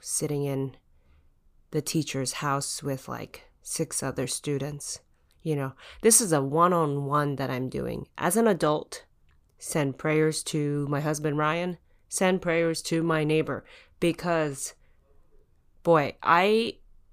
sitting in the teacher's house with like six other students. You know, this is a one on one that I'm doing. As an adult, send prayers to my husband Ryan, send prayers to my neighbor, because boy, I.